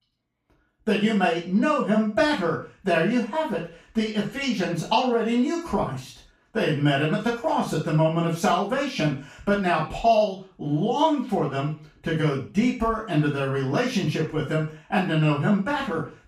That you may know him better. There you have it. The Ephesians already knew Christ. They had met him at the cross at the moment of salvation, but now Paul longed for them to go deeper into their relationship with him and to know him better,